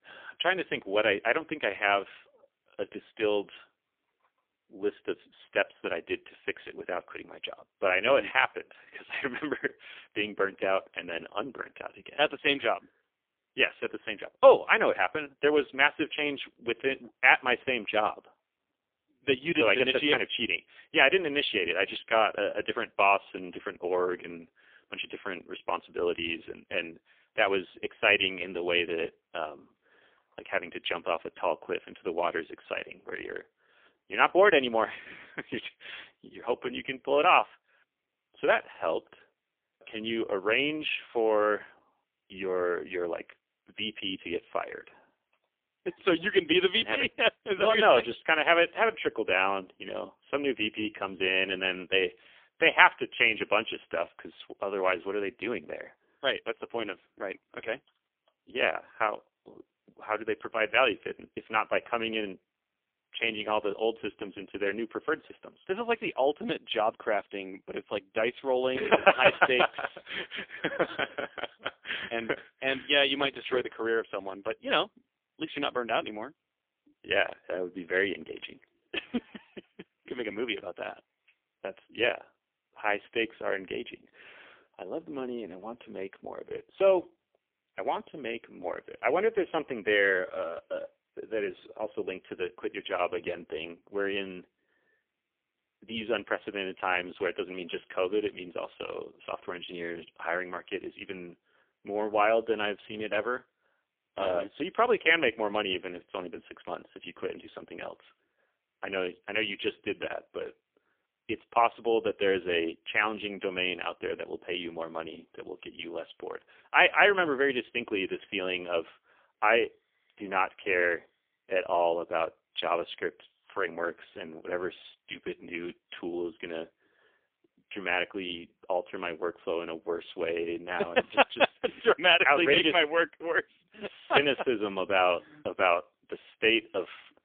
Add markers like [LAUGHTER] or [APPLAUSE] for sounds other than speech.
I'm trying to think what I I don't think I have a distilled list of steps that I did to fix it without quitting my job. But I know mm-hmm. it happened because I remember being burnt out and then unburnt out again at the same job. Yes, at the same job. Oh, I know it happened. There was massive change within at my same job. That you didn't so I initiate? guess that's kind of cheating. Yeah, I didn't initiate it. I just got a, a different boss and different org and a bunch of different responsibilities, and and that was exciting in the way that, um, like, having to jump off a tall cliff into the water is exciting. Where you're you're not bored anymore. [LAUGHS] you're, t- you're hoping you can pull it off. So that helped. Can you arrange for your your like VP to get fired? so you can be the vp yeah. is Well, that what no saying? just kind of have it have it trickle down you know some new vp comes in and then they they have to change a bunch of stuff because otherwise what are they doing there right what's the point of right okay yeah how how do they provide value fit if not by coming in and changing all the old systems into their new preferred systems this is like the ultimate job crafting but it's like dice rolling [LAUGHS] and high stakes [LAUGHS] and and yeah you might That's destroy true. the career of someone but you know at least you're not burned out anymore. Yeah, that would be very engaging. [LAUGHS] Could make a movie about that. That's yeah. High stakes are engaging. I love the money, and I want to make more of it. So I want to make more of it. I wonder if there's something there uh, uh, that is also linked to the quit your job again thing, where in these unprecedented times, where it doesn't mean just COVID, it means also software engineer hiring market is even more wild than I've seen it ever. Uh, mm-hmm. so you probably can make more money even if it's only been six months if you quit and do something else i know i know you just did that but it's possible that there is a challenging domain out there that will pay you more money that will get you less bored i i remember very distinctly this feeling of i do not care at all about javascript frameworks and whatever stupid new tool is gonna dramatically alter my workflow in a worse way now and just just [LAUGHS] dramatically make my work worse [LAUGHS] cynicism about about the state of